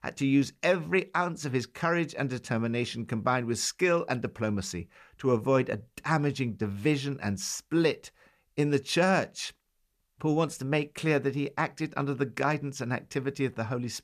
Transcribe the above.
had to use every ounce of his courage and determination combined with skill and diplomacy to avoid a damaging division and split in the church. Paul wants to make clear that he acted under the guidance and activity of the Holy